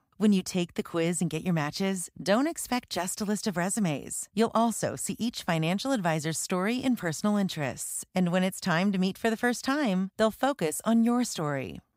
When you take the quiz and get your matches, don't expect just a list of resumes. You'll also see each financial advisor's story and personal interests. And when it's time to meet for the first time, they'll focus on your story,